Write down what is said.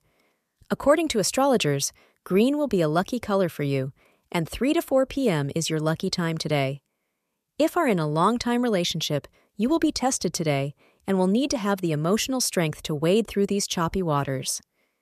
According to astrologers, green will be a lucky color for you and 3 to 4 p.m. is your lucky time today. If are in a long-time relationship, you will be tested today and will need to have the emotional strength to wade through these choppy waters.